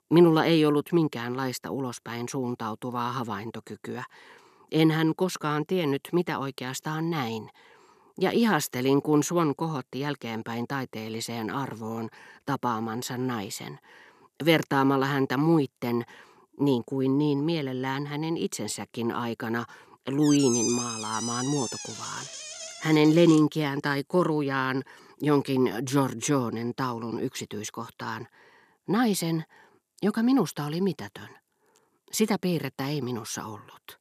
Minulla ei ollut minkäänlaista ulospäin suuntautuvaa havaintokykyä. Enhän koskaan tiennyt, mitä oikeastaan näin ja ihastelin, kun Suon kohotti jälkeenpäin taiteelliseen arvoon tapaamansa naisen, vertaamalla häntä muitten, niin kuin niin mielellään hänen itsensäkin aikana Luinin maalaamaan muotokuvaan. Hänen leninkiään tai korujaan, jonkin Giorgionen taulun yksityiskohtaan. Naisen, joka minusta oli mitätön. Sitä piirrettä ei minussa ollut.